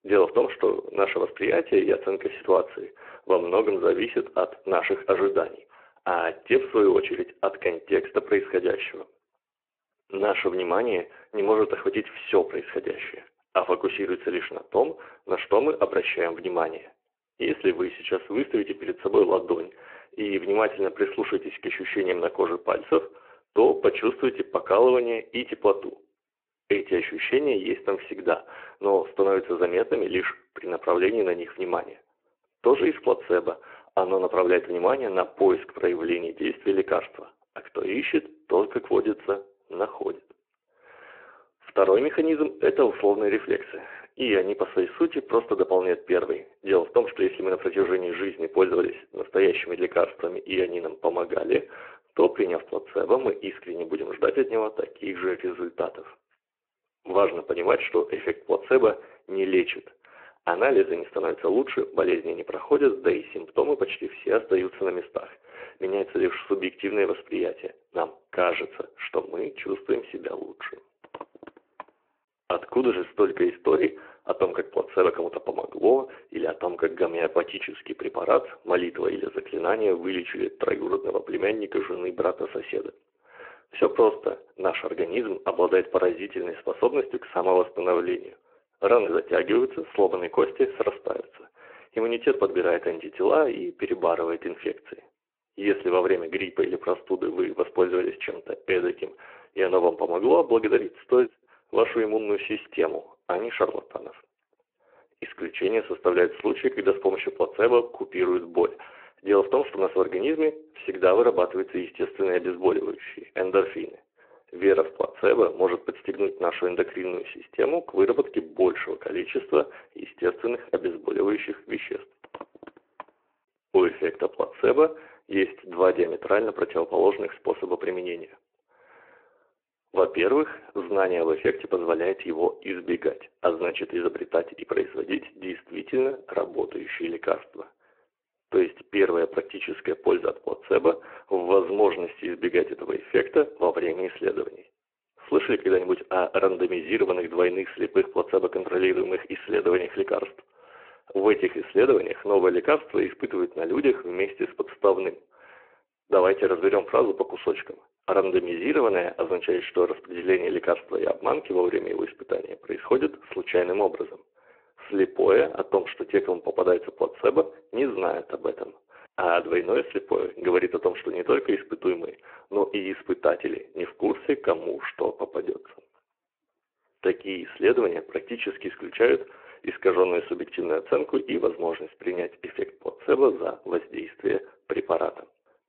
Дело в том, что наше восприятие и оценка ситуации во многом зависит от наших ожиданий, а те, в свою очередь, от контекста происходящего. Наше внимание не может охватить все происходящее, а фокусируется лишь на том, на что мы обращаем внимание. Если вы сейчас выставите перед собой ладонь и внимательно прислушаетесь к ощущениям на коже пальцев, то почувствуете покалывание и теплоту. Эти ощущения есть там всегда, но становятся заметными лишь при направлении на них внимания. То же и с плацебо. Оно направляет внимание на поиск проявлений действия лекарства. А кто ищет, тот, как водится, находит. Второй механизм ⁇ это условные рефлексы. И они по своей сути просто дополняют первый. Дело в том, что если мы на протяжении жизни пользовались настоящими лекарствами и они нам помогали, то приняв плацебо мы искренне будем ждать от него таких же результатов. Важно понимать, что эффект плацебо не лечит. Анализы не становятся лучше, болезни не проходят, да и симптомы почти все остаются на местах. Меняется лишь субъективное восприятие. Нам кажется, что мы чувствуем себя лучше. Откуда же столько историй о том, как плацебо кому-то помогло, или о том, как гомеопатический препарат, молитва или заклинание вылечили троюродного племянника жены брата соседа? Все просто. Наш организм обладает поразительной способностью к самовосстановлению. Раны затягиваются, сломанные кости срастаются. Иммунитет подбирает антитела и перебарывает инфекции. Если во время гриппа или простуды вы воспользовались чем-то эдаким, и оно вам помогло, благодарить стоит Вашу иммунную систему, а не шарлатанов. Исключение составляет случаи, когда с помощью плацебо купируют боль. Дело в том, что у нас в организме всегда вырабатываются естественные обезболивающие эндорфины. Вера в плацебо может подстегнуть нашу эндокринную систему к выработке большего количества естественных обезболивающих веществ. У эффекта плацебо есть два диаметрально противоположных способа применения. Во-первых, знание об эффекте позволяет его избегать, а значит изобретать и производить действительно работающие лекарства. То есть первая практическая польза от плацебо в возможности избегать этого эффекта во время исследований. Слышали когда-нибудь о рандомизированных двойных слепых плацебо-контролируемых исследованиях лекарств? В этих исследованиях новое лекарство испытывают на людях вместе с подставным, Давайте разберем фразу по кусочкам. Рандомизированное означает, что распределение лекарства и обманки во время его испытания происходит случайным образом. Слепое о том, что те, кому попадается плацебо, не знают об этом. А двойное слепое говорит о том, что не только испытуемые, но и испытатели не в курсе, кому что попадется. Такие исследования практически исключают искаженную субъективную оценку и возможность принять эффект плацебо за воздействие препарата.